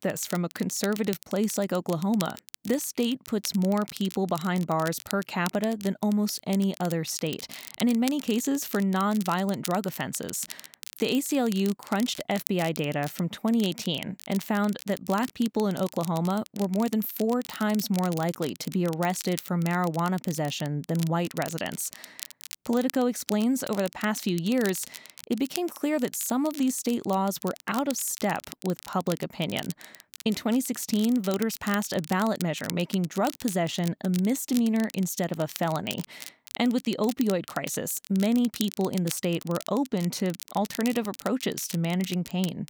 this from a conservative place like Oklahoma. This state puts more people behind bars per capita than almost any other state, and in many cases for nonviolent drug offenses. The ACLU crunched FBI data from 2018 and found that black people in Oklahoma were more than four times more likely to be arrested for marijuana possession than white residents. Politico explains over the past few years, it became clear that some of these state laws were out of step with public opinion. In 2016, voters passed a ballot measure making drug possession a misdemeanor instead of a felony. And with the opioid crisis, many people in the state were open to alternative approaches to managing pain.